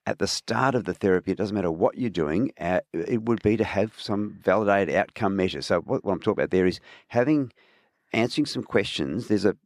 at the start of the therapy, it doesn't matter what you're doing, uh, it would be to have some validated outcome measure. So what, what I'm talking about there is having answering some questions. There's a